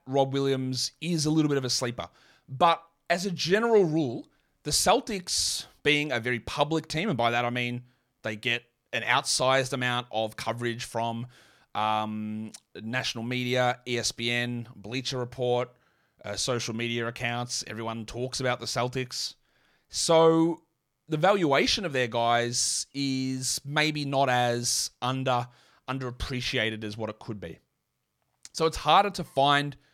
Rob Williams is a little bit of a sleeper. But as a general rule, the Celtics, being a very public team, and by that I mean they get an outsized amount of coverage from um, national media, ESPN, Bleacher Report, uh, social media accounts, everyone talks about the Celtics. So the valuation of their guys is maybe not as under underappreciated as what it could be. so it's harder to find